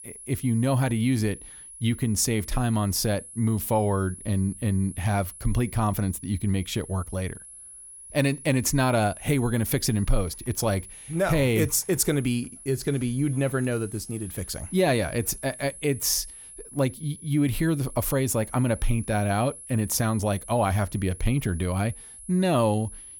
if you know how to use it, you can save time on set, move forward, and and have complete confidence that you can make shit work later. And, it, and it's not a hey we're going to fix it in post it's like no hey, it's it's going to be it's going to be you'd never know that this needed fixing yeah yeah it's it's like you would hear a phrase like i'm going to paint that out and it sounds like oh i have to be a painter do i no